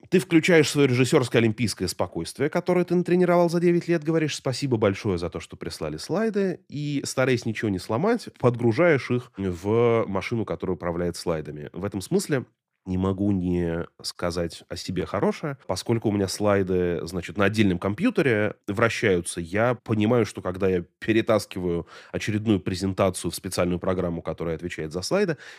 Ты включаешь свое режиссерское олимпийское спокойствие, которое ты натренировал за 9 лет, говоришь «Спасибо большое за то, что прислали слайды», и стараясь ничего не сломать, подгружаешь их в машину, которая управляет слайдами. В этом смысле не могу не сказать о себе хорошее. Поскольку у меня слайды, значит, на отдельном компьютере вращаются, я понимаю, что когда я перетаскиваю очередную презентацию в специальную программу, которая отвечает за слайды,